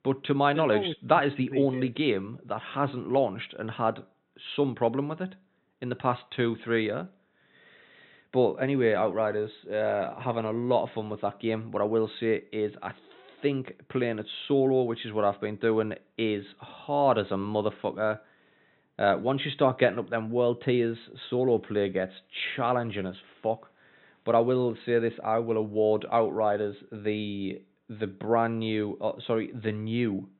but to my There's knowledge, that is the only days. game that hasn't launched and had some problem with it in the past two, three years. But anyway, Outriders, uh, having a lot of fun with that game. What I will say is, I think playing it solo, which is what I've been doing, is hard as a motherfucker. Uh, once you start getting up them world tiers, solo play gets challenging as fuck. But I will say this: I will award Outriders the the brand new, uh, sorry, the new